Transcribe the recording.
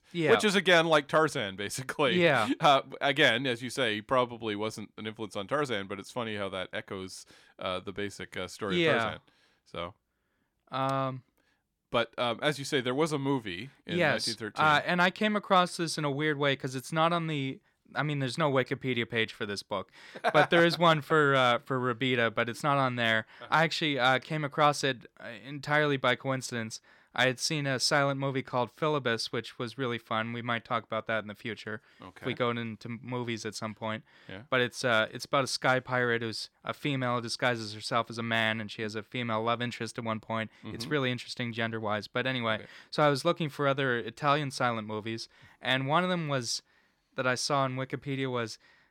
Yeah. Which is again like Tarzan, basically. Yeah. Uh, again, as you say, he probably wasn't an influence on Tarzan, but it's funny how that echoes uh, the basic uh, story of yeah. Tarzan. So um but um uh, as you say there was a movie in Yes, 1913. Uh, and i came across this in a weird way because it's not on the I mean, there's no Wikipedia page for this book, but there is one for uh, for Rabita, but it's not on there. I actually uh, came across it entirely by coincidence. I had seen a silent movie called Philibus, which was really fun. We might talk about that in the future okay. if we go into movies at some point. Yeah. but it's uh, it's about a sky pirate who's a female, who disguises herself as a man, and she has a female love interest at one point. Mm-hmm. It's really interesting gender-wise. But anyway, okay. so I was looking for other Italian silent movies, and one of them was that i saw on wikipedia was